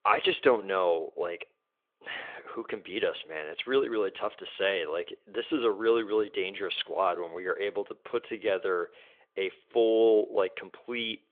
i just don't know like who can beat us man it's really really tough to say like this is a really really dangerous squad when we are able to put together a full like complete